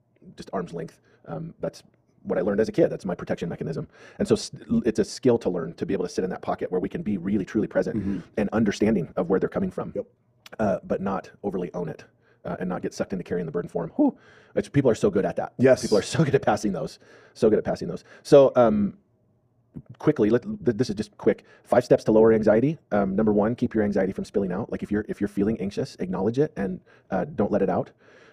just arms length um that's what I learned as a kid, that's my protection mechanism. And so it's a skill to learn, to be able to sit in that pocket where we can be really truly present mm-hmm. and understanding of where they're coming from. Yep. Uh, but not overly own it, uh, and not get sucked into carrying the burden for them. Whew. It's people are so good at that. Yes. People are so good at passing those. So good at passing those. So, um, Quickly, let th- this is just quick. Five steps to lower anxiety. Um, number one, keep your anxiety from spilling out. Like if you're if you're feeling anxious, acknowledge it and uh, don't let it out.